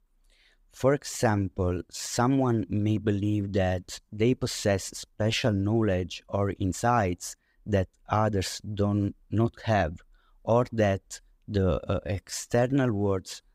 For example, someone may believe that they possess special knowledge or insights that others do not have, or that the uh, external world